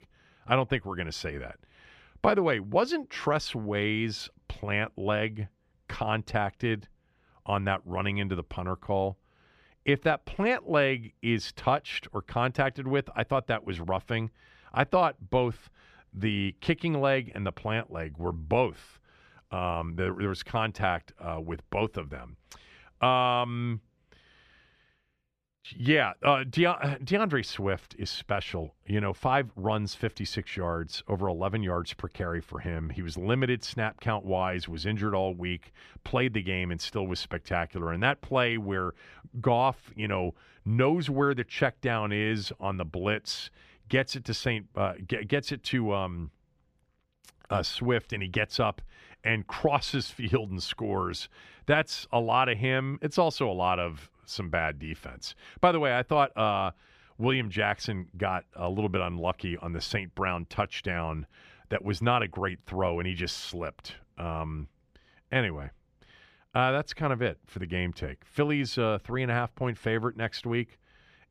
i don't think we're going to say that by the way wasn't tressway's plant leg contacted on that running into the punter call if that plant leg is touched or contacted with i thought that was roughing i thought both the kicking leg and the plant leg were both um, there, there was contact uh, with both of them um, yeah, uh De- DeAndre Swift is special. You know, 5 runs, 56 yards over 11 yards per carry for him. He was limited snap count wise, was injured all week, played the game and still was spectacular. And that play where Goff, you know, knows where the check down is on the blitz, gets it to Saint uh, g- gets it to um, uh, Swift and he gets up and crosses field and scores. That's a lot of him. It's also a lot of some bad defense. By the way, I thought uh, William Jackson got a little bit unlucky on the Saint Brown touchdown. That was not a great throw, and he just slipped. Um, anyway, uh, that's kind of it for the game take. Philly's a three and a half point favorite next week,